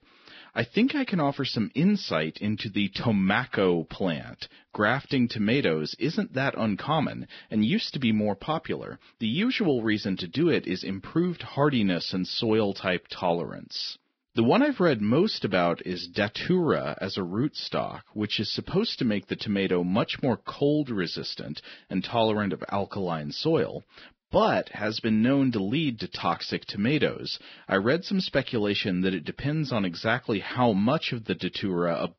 I think I can offer some insight into the tomacco plant. Grafting tomatoes isn't that uncommon and used to be more popular. The usual reason to do it is improved hardiness and soil type tolerance. The one I've read most about is datura as a rootstock, which is supposed to make the tomato much more cold resistant and tolerant of alkaline soil, but has been known to lead to toxic tomatoes. I read some speculation that it depends on exactly how much of the datura